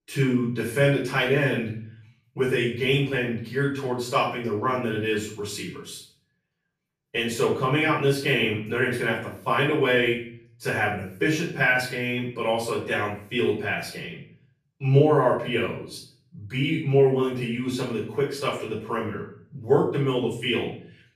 to defend a tight end with a game plan geared towards stopping the run than it is receivers. And so coming out in this game, Notre Dame's going to have to find a way to have an efficient pass game, but also a downfield pass game. More RPOs. Be more willing to use some of the quick stuff to the perimeter. Work the middle of the field.